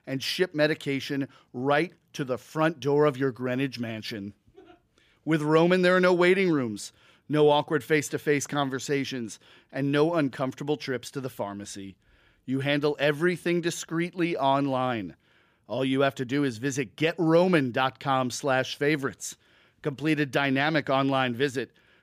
and ship medication right to the front door of your Greenwich mansion. With Roman there are no waiting rooms, no awkward face-to-face conversations, and no uncomfortable trips to the pharmacy. You handle everything discreetly online. All you have to do is visit getroman.com/favorites. Complete a dynamic online visit,